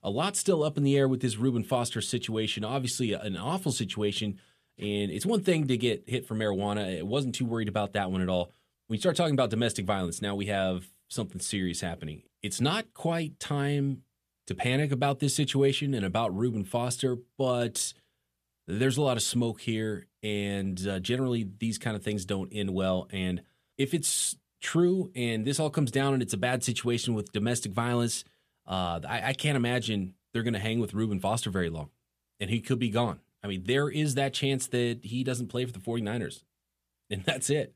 a lot still up in the air with this Reuben Foster situation obviously an awful situation and it's one thing to get hit for marijuana it wasn't too worried about that one at all. When we start talking about domestic violence now we have something serious happening. It's not quite time to panic about this situation and about Ruben Foster, but there's a lot of smoke here. And uh, generally, these kind of things don't end well. And if it's true and this all comes down and it's a bad situation with domestic violence, uh, I, I can't imagine they're going to hang with Ruben Foster very long and he could be gone. I mean, there is that chance that he doesn't play for the 49ers. And that's it.